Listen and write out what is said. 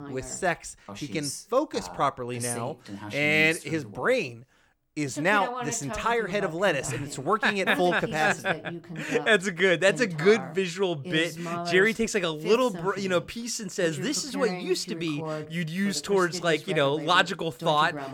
with sex. He can focus properly now and his brain is now this entire head of lettuce and it's working at full capacity. that's a good that's a good visual bit. Jerry takes like a little you know piece and says this is what used to be you'd use towards like you know logical thought